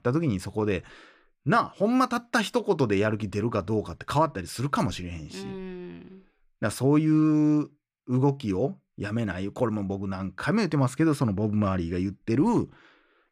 た時にそこでなあほんまたった一言でやる気出るかどうかって変わったりするかもしれへんし、うん、だからそういう動きをやめないこれも僕何回も言ってますけどそのボブ・マーリーが言ってる。